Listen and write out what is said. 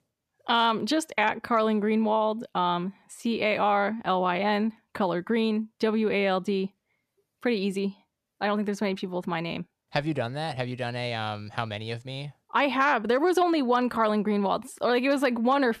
Um, just at Carlin Greenwald, um, C A R L Y N, color green, W A L D. Pretty easy. I don't think there's many people with my name. Have you done that? Have you done a um, How Many of Me? I have. There was only one Carlin Greenwald, or like it was like one or